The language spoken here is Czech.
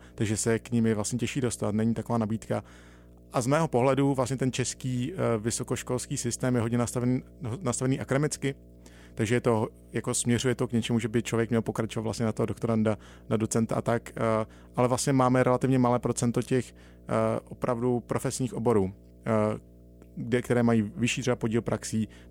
takže se k nimi vlastně těší dostat, není taková nabídka. A z mého pohledu vlastně ten český vysokoškolský systém je hodně nastavený, nastavený akademicky, takže je to jako směřuje to k něčemu, že by člověk měl pokračovat vlastně na toho doktoranda, na docenta a tak, ale vlastně máme relativně malé procento těch opravdu profesních oborů, které mají vyšší třeba podíl praxí,